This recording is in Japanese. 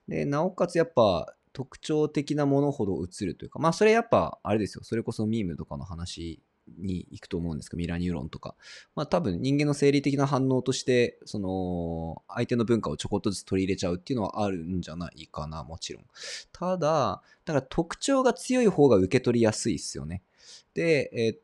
でなおかつやっぱ。特徴的なものほど映るというか。ま、あそれやっぱあれですよ。それこそミームとかの話に行くと思うんですけどミラーニューロンとか。まあ、多分人間の生理的な反応として、その、相手の文化をちょこっとずつ取り入れちゃうっていうのはあるんじゃないかな。もちろん。ただ、だから特徴が強い方が受け取りやすいですよね。で、えー、っ